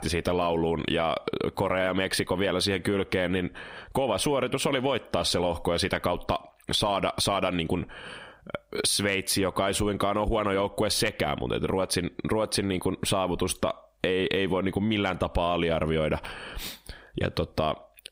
siitä lauluun, ja Korea ja Meksiko vielä siihen kylkeen, niin kova suoritus oli voittaa se lohko, ja sitä kautta saada, saada niin kuin, Sveitsi, joka ei suinkaan ole huono joukkue sekään, mutta että Ruotsin, Ruotsin niin kuin, saavutusta ei, ei voi niin kuin, millään tapaa aliarvioida. Ja, tota,